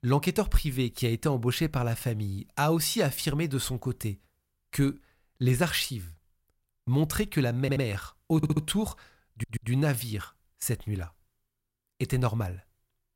L'enquêteur privé qui a été embauché par la famille a aussi affirmé de son côté que les archives montraient que la mer autour du navire cette nuit-là était normale